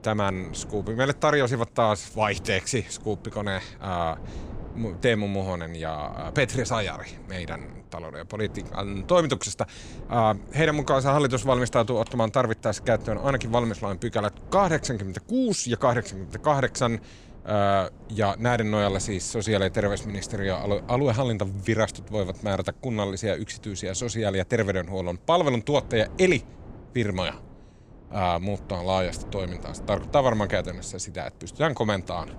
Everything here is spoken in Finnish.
Tämän Scoopin meille tarjosivat taas vaihteeksi Scoopikone, Teemu Muhonen ja Petri Sajari meidän talouden ja politiikan toimituksesta. Heidän mukaansa hallitus valmistautuu ottamaan tarvittaessa käyttöön ainakin valmislain pykälät 86 ja 88. Ja näiden nojalla siis sosiaali- ja terveysministeriö aluehallintavirastot voivat määrätä kunnallisia, yksityisiä, sosiaali- ja terveydenhuollon palveluntuottaja, eli firmoja muuttaa laajasti toimintaan. Se tarkoittaa varmaan käytännössä sitä, että pystytään komentamaan